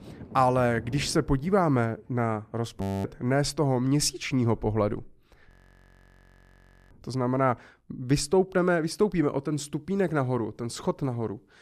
Ale když se podíváme na rozpočet ne z toho měsíčního pohledu, to znamená, vystoupneme, vystoupíme o ten stupínek nahoru, ten schod nahoru